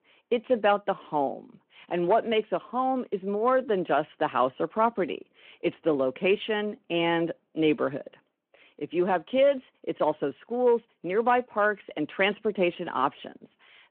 it's about the home. And what makes a home is more than just the house or property, it's the location and neighborhood. If you have kids, it's also schools, nearby parks, and transportation options.